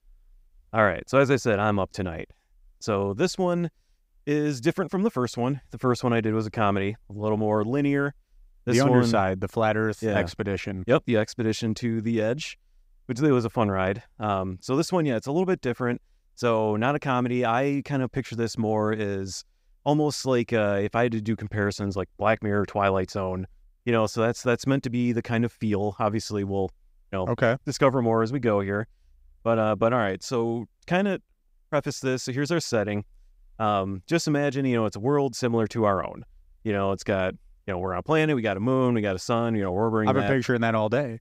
right. So, as I said, I'm up tonight. So, this one is different from the first one. The first one I did was a comedy, a little more linear. This the other side, the Flat Earth yeah. Expedition. Yep. The Expedition to the Edge, which was a fun ride. Um, so, this one, yeah, it's a little bit different. So, not a comedy. I kind of picture this more as almost like uh, if I had to do comparisons like Black Mirror, Twilight Zone. You Know so that's that's meant to be the kind of feel. Obviously, we'll you know, okay. discover more as we go here, but uh, but all right, so kind of preface this. So, here's our setting. Um, just imagine you know, it's a world similar to our own. You know, it's got you know, we're on a planet, we got a moon, we got a sun, you know, we're bringing I've been that. picturing that all day,